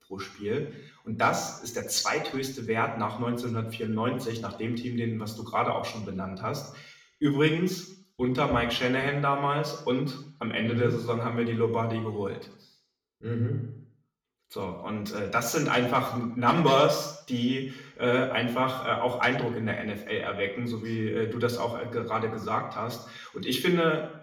pro Spiel. Und das ist der zweithöchste Wert nach 1994, nach dem Team, den was du gerade auch schon benannt hast. Übrigens unter Mike Shanahan damals und am Ende mhm. der Saison haben wir die Lombardi geholt. Mhm. So, und äh, das sind einfach Numbers, die äh, einfach äh, auch Eindruck in der NFL erwecken, so wie äh, du das auch äh, gerade gesagt hast. Und ich finde,